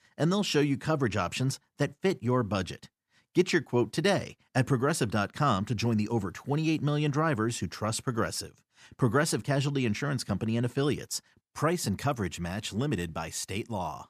and they'll show you coverage options that fit your budget. Get your quote today at progressive.com to join the over 28 million drivers who trust Progressive. Progressive Casualty Insurance Company and Affiliates. Price and coverage match limited by state law.